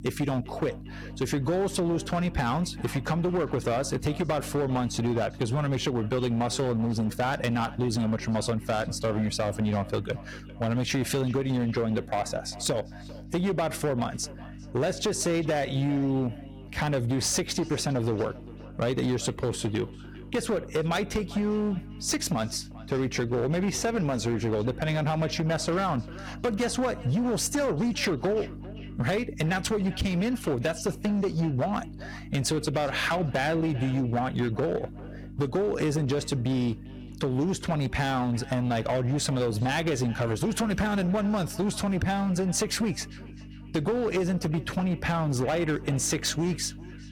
if you don't quit. So, if your goal is to lose twenty pounds, if you come to work with us, it take you about four months to do that because we want to make sure we're building muscle and losing fat, and not losing a bunch of muscle and fat and starving yourself, and you don't feel good. We want to make sure you're feeling good and you're enjoying the process. So, take you about four months. Let's just say that you kind of do sixty percent of the work, right? That you're supposed to do. Guess what? It might take you six months. To reach your goal, or maybe seven months to reach your goal, depending on how much you mess around. But guess what? You will still reach your goal, right? And that's what you came in for. That's the thing that you want. And so it's about how badly do you want your goal? The goal isn't just to be to lose 20 pounds and like I'll use some of those magazine covers, lose 20 pounds in one month, lose 20 pounds in six weeks. The goal isn't to be 20 pounds lighter in six weeks.